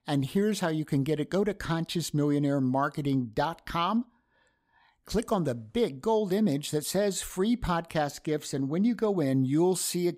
and here's how you can get it. Go to consciousmillionairemarketing.com. Click on the big gold image that says free podcast gifts, and when you go in, you'll see a